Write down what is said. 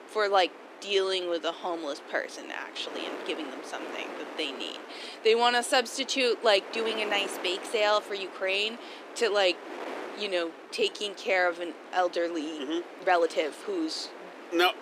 for like Dealing with a homeless person actually and giving them something that they need. They want to substitute like doing a nice bake sale for Ukraine to like, you know, taking care of an elderly mm-hmm. relative who's, now,